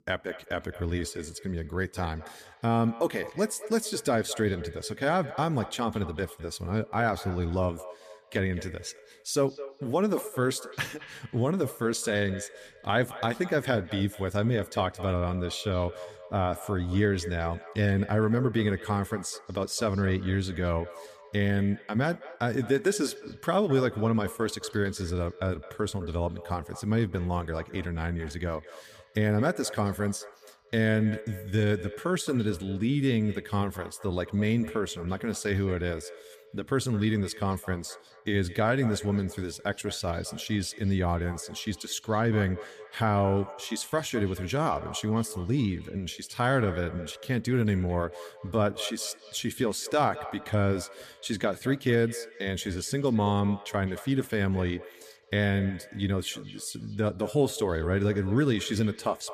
epic epic releases it's going to be a great time um okay let's let's just dive straight into this okay I've, i'm like chomping at the bit for this one i i absolutely love getting into this so one of the first one of the first sayings i've i think i've had beef with i may have talked about it on this show uh, for years now and i remember being at a conference about seven or eight years ago and i'm at uh, th- this is probably like one of my first experiences at a, at a personal development conference. It might have been longer, like eight or nine years ago. And I'm at this conference. And the the person that is leading the conference, the like main person, I'm not gonna say who it is, the person leading this conference is guiding this woman through this exercise. And she's in the audience and she's describing how she's frustrated with her job and she wants to leave and she's tired of it and she can't do it anymore. But she's she feels stuck because she's got three kids and she's a single mom trying to feed a family and you know she, the, the whole story right like it really she's in a tough